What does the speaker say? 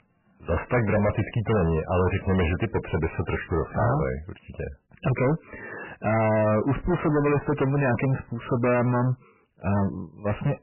Zase tak dramatický to není, ale řekněme, že ty potřeby se trošku rozcházejí, určitě. OK. Uspůsobovali uh, jste tomu nějakým způsobem uh, vlastně.